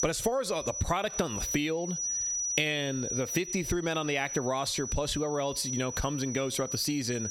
But as far as the product on the field and the 53 men on the active roster plus whoever else you know comes and goes throughout the season,